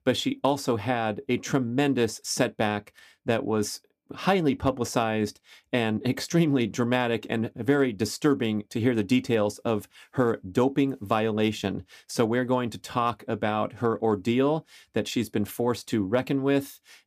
But she also had a tremendous set. Back that was highly publicized and extremely dramatic and very disturbing to hear the details of her doping violation. So, we're going to talk about her ordeal that she's been forced to reckon with